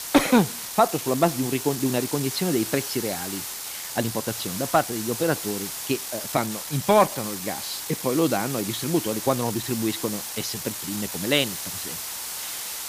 fatto sulla base di, un, di una ricognizione dei prezzi reali all'importazione da parte degli operatori che eh, fanno, importano il gas e poi lo danno ai distributori quando non lo distribuiscono esse per prime, come l'ENI, per esempio.